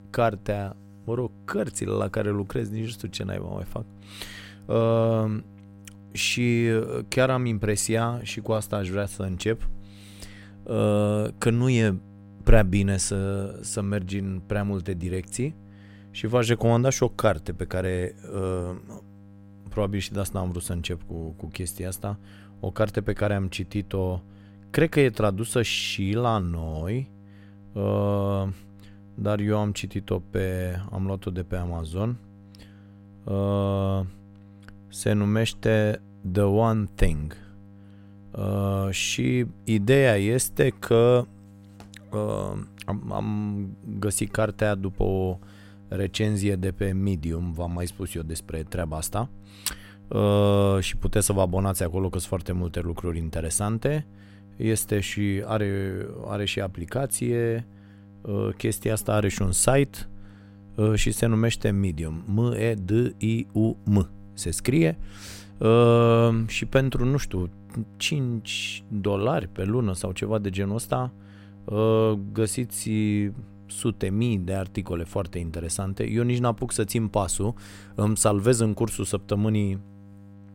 cartea. Mă rog, cărțile la care lucrez, nici nu știu ce naiba mai fac. Uh, și chiar am impresia, și cu asta aș vrea să încep, uh, că nu e prea bine să, să mergi în prea multe direcții. Și v-aș recomanda și o carte pe care uh, probabil și de asta am vrut să încep cu, cu chestia asta. O carte pe care am citit-o, cred că e tradusă și la noi. Uh, dar eu am citit-o pe am luat-o de pe Amazon. Uh, se numește The One Thing uh, și ideea este că uh, am, am găsit cartea după o recenzie de pe Medium, v-am mai spus eu despre treaba asta. Uh, și puteți să vă abonați acolo Că sunt foarte multe lucruri interesante Este și Are, are și aplicație uh, Chestia asta are și un site uh, Și se numește Medium M-E-D-I-U-M Se scrie uh, Și pentru, nu știu 5 dolari pe lună Sau ceva de genul ăsta uh, Găsiți Sute mii de articole foarte interesante Eu nici n-apuc să țin pasul Îmi salvez în cursul săptămânii